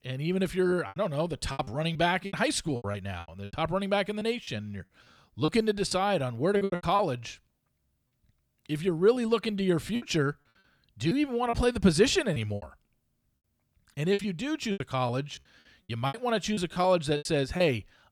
and even if you're, I don't know, the top running back in high school right now, and the top running back in the nation, and you're looking to decide on where to go to college, if you're really looking to your future, do you even want to play the position anymore? And if you do choose a college, you might want to choose a college that says, Hey,